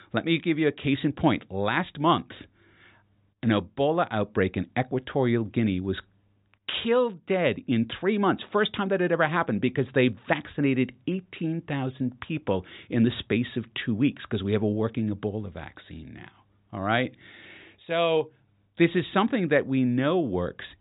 Let me give you a case in point. Last month, an Ebola outbreak in Equatorial Guinea was. Killed dead in three months, first time that it ever happened because they vaccinated 18,000 people in the space of two weeks because we have a working Ebola vaccine now. All right? So this is something that we know works.